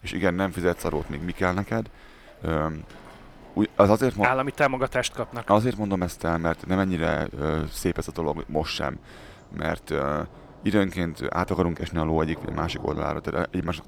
és igen, nem fizet szarót, még mi kell neked. E, az azért mo- Állami támogatást kapnak. Azért mondom ezt el, mert nem ennyire szép ez a dolog most sem, mert Időnként át akarunk esni a ló egyik vagy a másik oldalára, tehát egymásnak